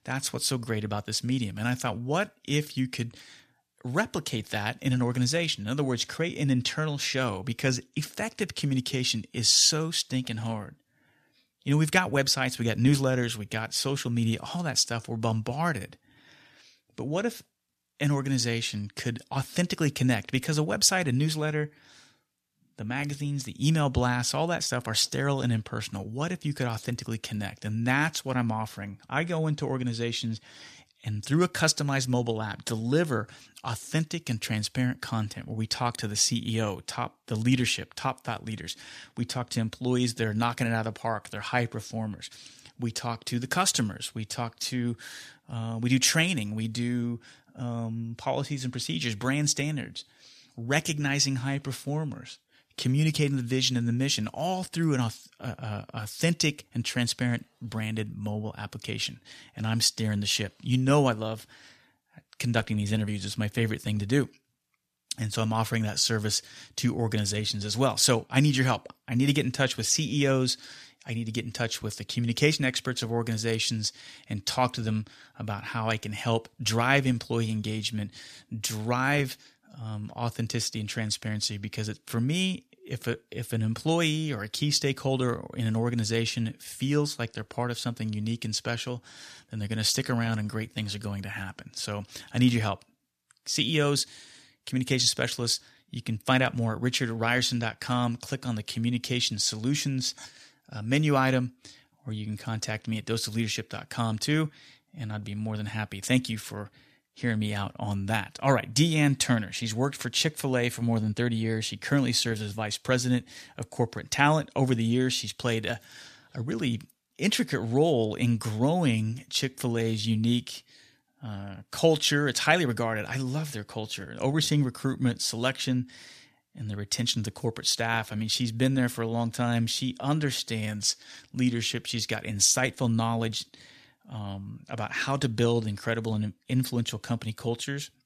that's what's so great about this medium and i thought what if you could replicate that in an organization in other words create an internal show because effective communication is so stinking hard you know we've got websites we got newsletters we got social media all that stuff we're bombarded but what if an organization could authentically connect because a website, a newsletter, the magazines, the email blasts, all that stuff are sterile and impersonal. what if you could authentically connect? and that's what i'm offering. i go into organizations and through a customized mobile app deliver authentic and transparent content where we talk to the ceo, top, the leadership, top thought leaders. we talk to employees. they're knocking it out of the park. they're high performers. we talk to the customers. we talk to, uh, we do training. we do um, policies and procedures, brand standards, recognizing high performers, communicating the vision and the mission, all through an uh, uh, authentic and transparent branded mobile application. And I'm steering the ship. You know, I love conducting these interviews, it's my favorite thing to do. And so I'm offering that service to organizations as well. So I need your help. I need to get in touch with CEOs. I need to get in touch with the communication experts of organizations and talk to them about how I can help drive employee engagement, drive um, authenticity and transparency. Because it, for me, if a, if an employee or a key stakeholder in an organization feels like they're part of something unique and special, then they're going to stick around, and great things are going to happen. So I need your help, CEOs, communication specialists. You can find out more at RichardRyerson.com. Click on the communication solutions. A menu item or you can contact me at DoseOfLeadership.com too and i'd be more than happy thank you for hearing me out on that all right deanne turner she's worked for chick-fil-a for more than 30 years she currently serves as vice president of corporate talent over the years she's played a, a really intricate role in growing chick-fil-a's unique uh, culture it's highly regarded i love their culture overseeing recruitment selection and the retention of the corporate staff. I mean, she's been there for a long time. She understands leadership. She's got insightful knowledge um, about how to build incredible and influential company cultures.